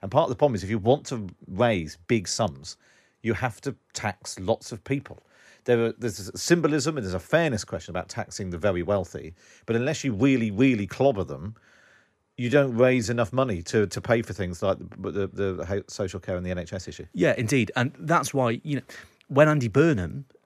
And part of the problem is if you want to raise big sums, you have to tax lots of people. There are, there's a symbolism and there's a fairness question about taxing the very wealthy. But unless you really, really clobber them, you don't raise enough money to to pay for things like the the, the social care and the NHS issue. Yeah, indeed, and that's why you know. When Andy Burnham,